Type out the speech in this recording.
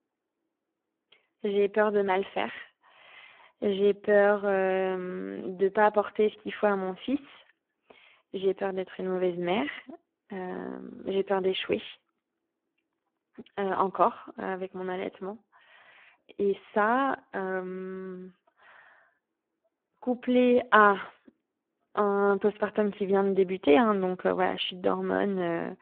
J'ai peur de mal faire, j'ai peur euh, de ne pas apporter ce qu'il faut à mon fils, j'ai peur d'être une mauvaise mère, euh, j'ai peur d'échouer. Euh, encore avec mon allaitement et ça euh, couplé à un postpartum qui vient de débuter hein, donc euh, voilà chute d'hormones